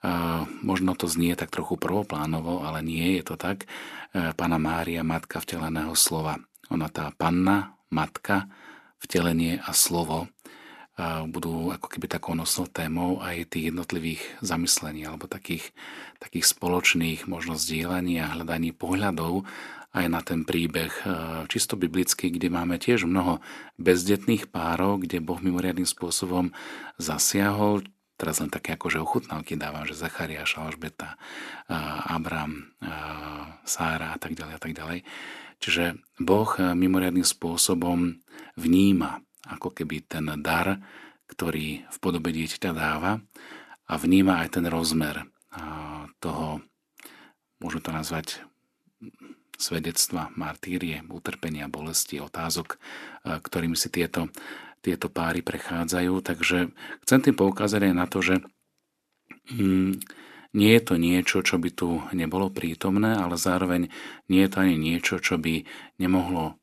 Možno to znie tak trochu prvoplánovo, ale nie je to tak. Pána Mária, matka vteleného slova. Ona tá panna, matka, vtelenie a slovo budú ako keby takou nosnou témou aj tých jednotlivých zamyslení alebo takých, takých spoločných možností zdieľania a hľadania pohľadov aj na ten príbeh čisto biblický, kde máme tiež mnoho bezdetných párov, kde Boh mimoriadným spôsobom zasiahol. Teraz len také ako, že ochutnávky dávam, že Zachariáš, Alžbeta, Abram, Sára a tak ďalej a tak ďalej. Čiže Boh mimoriadným spôsobom vníma ako keby ten dar, ktorý v podobe dieťa dáva a vníma aj ten rozmer toho, môžeme to nazvať svedectva, martírie, utrpenia, bolesti, otázok, ktorým si tieto, tieto páry prechádzajú. Takže chcem tým poukázať aj na to, že hm, nie je to niečo, čo by tu nebolo prítomné, ale zároveň nie je to ani niečo, čo by nemohlo